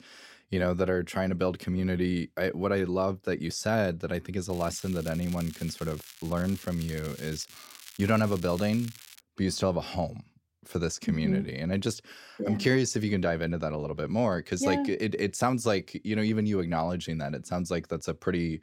you know that are trying to build community I, what i love that you said that i think is a lesson that anyone can sort of learn from you is you don't have a building but you still have a home For this community, Mm -hmm. and I just, I'm curious if you can dive into that a little bit more, because like it, it sounds like you know, even you acknowledging that, it sounds like that's a pretty